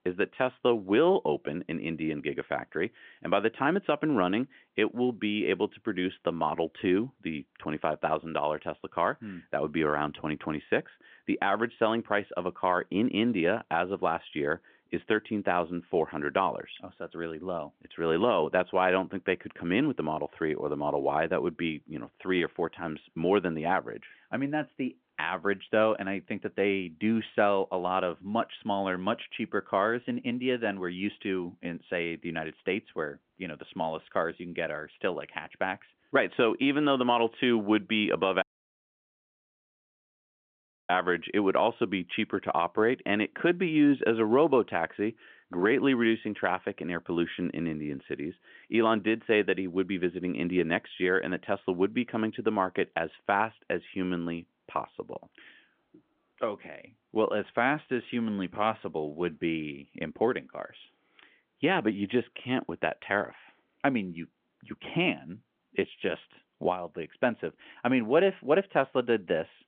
is that Tesla will open an Indian gigafactory. And by the time it's up and running, it will be able to produce the Model 2, the $25,000 Tesla car. Hmm. That would be around 2026. The average selling price of a car in India, as of last year is $13,400. Oh, so that's really low. It's really low. That's why I don't think they could come in with the Model 3 or the Model Y that would be, you know, three or four times more than the average. I mean, that's the Average though, and I think that they do sell a lot of much smaller, much cheaper cars in India than we're used to in, say, the United States, where, you know, the smallest cars you can get are still like hatchbacks. Right. So even though the Model 2 would be above average, it would also be cheaper to operate and it could be used as a robo taxi, greatly reducing traffic and air pollution in Indian cities. Elon did say that he would be visiting India next year and that Tesla would be coming to the market as fast as humanly possible. Okay well as fast as humanly possible would be importing cars yeah but you just can't with that tariff i mean you you can it's just wildly expensive i mean what if what if tesla did this